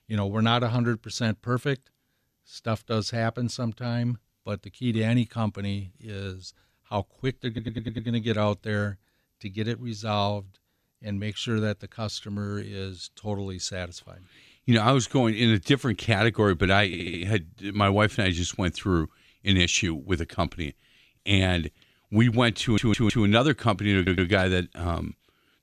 you know we're not 100% perfect stuff does happen sometime but the key to any company is how quick they're going to get out there to get it resolved and make sure that the customer is totally satisfied you know, I was going in a different category, but I had my wife and I just went through an issue with a company, and we went to another company to a guy that um,